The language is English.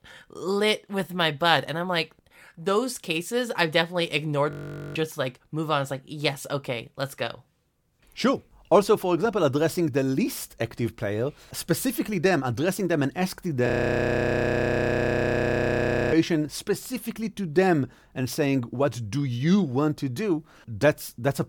lit with my butt. And I'm like, those cases, I've definitely ignored just like move on. It's like, "Yes, okay, let's go. Sure. Also, for example, addressing the least active player, specifically them addressing them and asking them, situation specifically to them and saying, "What do you want to do?" that's That's a